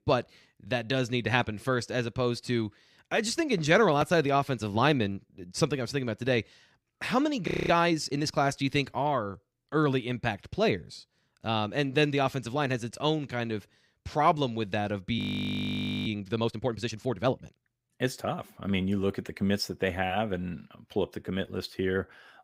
but that does need to happen first as opposed to i just think in general outside of the offensive line something i was thinking about today how many guys in this class do you think are early impact players um, and then the offensive line has its own kind of problem with that of being the most important position for development it's tough i mean you look at the commits that they have and pull up the commit list here